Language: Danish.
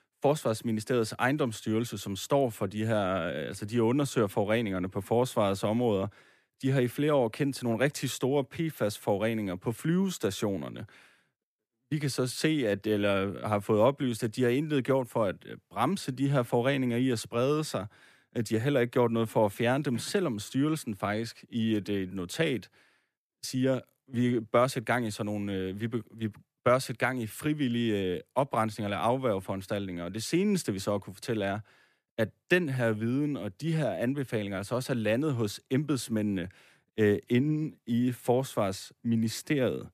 Forsvarsministeriets ejendomsstyrelse, som står for de her, altså de undersøger forureningerne på forsvarets områder, de har i flere år kendt til nogle rigtig store PFAS-forureninger på flyvestationerne. Vi kan så se, at, eller har fået oplyst, at de har intet gjort for at bremse de her forureninger i at sprede sig. At de har heller ikke gjort noget for at fjerne dem, selvom styrelsen faktisk i et, et notat siger, at vi bør sætte gang i sådan nogle, øh, vi, vi, bør sætte gang i frivillige øh, oprensninger eller afvæveforanstaltninger. Og det seneste, vi så kunne fortælle, er, at den her viden og de her anbefalinger altså også er landet hos embedsmændene øh, inde i Forsvarsministeriet.